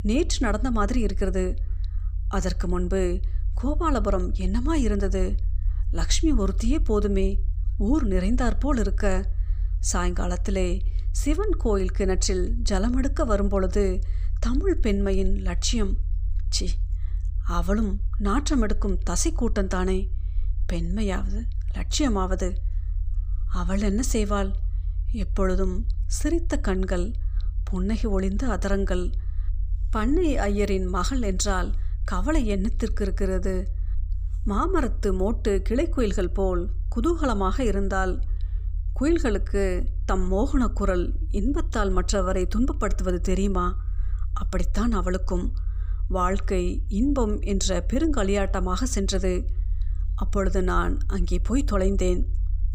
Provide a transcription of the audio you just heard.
நேற்று நடந்த மாதிரி இருக்கிறது அதற்கு முன்பு கோபாலபுரம் என்னமா இருந்தது லக்ஷ்மி ஒருத்தியே போதுமே ஊர் போல் இருக்க சாயங்காலத்திலே சிவன் கோயிலுக்கு கிணற்றில் ஜலமெடுக்க வரும்பொழுது தமிழ் பெண்மையின் லட்சியம் ஜி அவளும் நாற்றம் எடுக்கும் கூட்டம் தானே பெண்மையாவது லட்சியமாவது அவள் என்ன செய்வாள் எப்பொழுதும் சிரித்த கண்கள் புன்னகை ஒளிந்த அதரங்கள் பண்ணை ஐயரின் மகள் என்றால் கவலை எண்ணத்திற்கு இருக்கிறது மாமரத்து மோட்டு கிளைக்குயில்கள் போல் குதூகலமாக இருந்தால் குயில்களுக்கு தம் மோகன குரல் இன்பத்தால் மற்றவரை துன்பப்படுத்துவது தெரியுமா அப்படித்தான் அவளுக்கும் வாழ்க்கை இன்பம் என்ற பெருங்கலியாட்டமாக சென்றது அப்பொழுது நான் அங்கே போய்